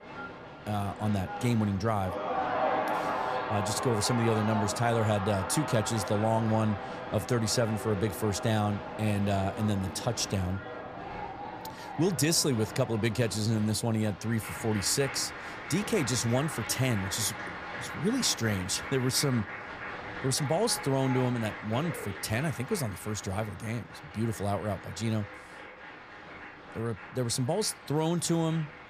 on that game winning drive. Uh, just to go over some of the other numbers, Tyler had uh, two catches, the long one of 37 for a big first down, and uh, and then the touchdown. Will Disley with a couple of big catches, and in this one he had three for 46. DK just one for 10, which is was really strange. There were some there were some balls thrown to him, and that one for 10, I think, was on the first drive of the game. It was a beautiful out route by Gino. There were there were some balls thrown to him.